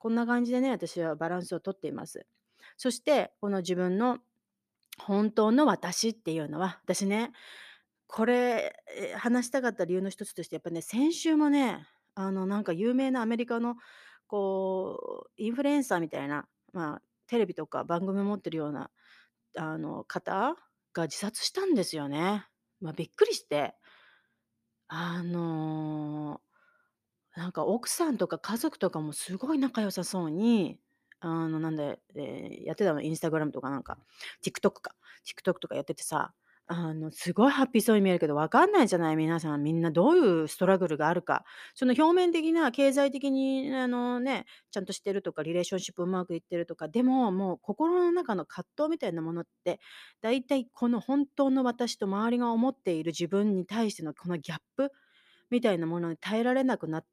ういうふうにそしてこの自分の本当の私っていうのは私ねこれ話したかった理由の一つとしてやっぱね先週もねあのなんか有名なアメリカのこうインフルエンサーみたいな、まあ、テレビとか番組持ってるようなあの方が自殺したんですよね、まあ、びっくりしてあのー、なんか奥さんとか家族とかもすごい仲良さそうにあのなんで、えー、やってたのインスタグラムとかなんか TikTok か TikTok とかやっててさあのすごいハッピーそうに見えるけどわかんないじゃない皆さんみんなどういうストラグルがあるかその表面的な経済的にあのねちゃんとしてるとかリレーションシップうまくいってるとかでももう心の中の葛藤みたいなものってだいたいこの本当の私と周りが思っている自分に対してのこのギャップみたいなものに耐えられなくな